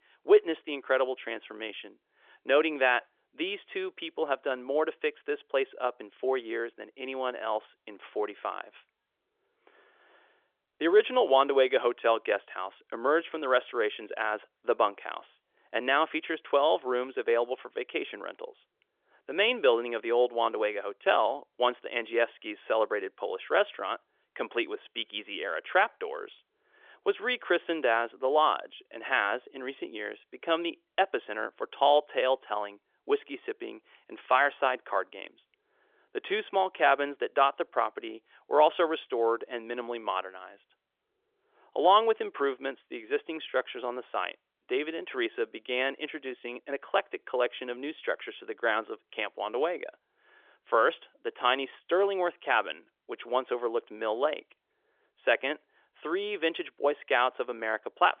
witnessed the incredible transformation, noting that these two people have done more to fix this place up in four years than anyone else in 45. The original Vonda Vega Hotel guest house emerged from the restorations as the bunkhouse, and now features 12 rooms available for vacation rentals. The main building of the old Wandawega Hotel, once the Angiewski's celebrated Polish restaurant, complete with speakeasy era trapdoors, was rechristened as The Lodge and has, in recent years, become the epicenter for tall tale telling, whiskey sipping, and fireside card games. The two small cabins that dot the property were also restored and minimally modernized. Along with improvements to the existing structures on the site, David and Teresa began introducing an eclectic collection of new structures to the grounds of Camp Wandawega. First, the tiny Sterlingworth Cabin, which once overlooked Mill Lake. Second, three vintage Boy Scouts of America